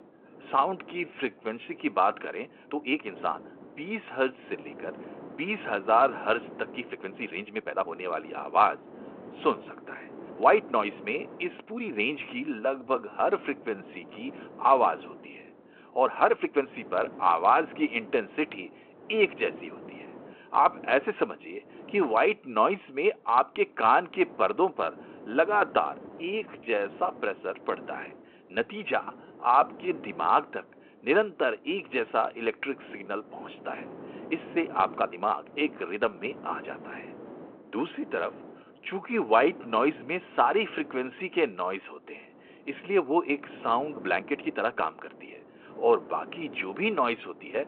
sound की frequency की बात करें तो एक इंसान 20 हर्ज से लेकर बीस हजार हर्ज तक की फ्रीक्वेंसी रेंज में पैदा होने वाली आवाज सुन सकता है व्हाइट नॉइस में इस पूरी रेंज की लगभग हर फ्रीक्वेंसी की आवाज होती है और हर फ्रिक्वेंसी पर आवाज की इंटेंसिटी एक जैसी होती है आप ऐसे समझिए कि व्हाइट नॉइस में आपके कान के पर्दों पर लगातार एक जैसा प्रेशर पड़ता है नतीजा आपके दिमाग तक निरंतर एक जैसा इलेक्ट्रिक सिग्नल पहुंचता है इससे आपका दिमाग एक रिदम में आ जाता है दूसरी तरफ चूंकि व्हाइट नॉइज में सारी फ्रिक्वेंसी के नॉइज़ होते हैं इसलिए वो एक साउंड ब्लैंकेट की तरह काम करती है और बाकी जो भी नॉइस होती है